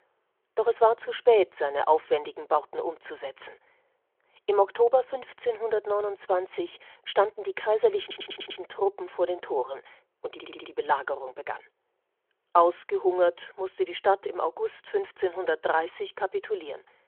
doch es war zu spät, seine aufwendigen Bauten umzusetzen. Im Oktober 1529 standen die kaiserlichen Truppen vor den Toren, und die Belagerung begann. Ausgehungert musste die Stadt im August 1530 kapitulieren.